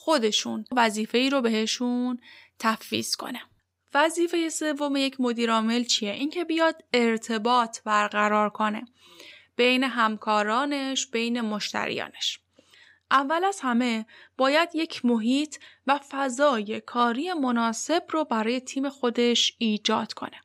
خودشون وظیفه رو بهشون تفیز کنه. وظیفه سوم یک مدیرعامل چیه؟ اینکه بیاد ارتباط برقرار کنه بین همکارانش بین مشتریانش. اول از همه باید یک محیط و فضای کاری مناسب رو برای تیم خودش ایجاد کنه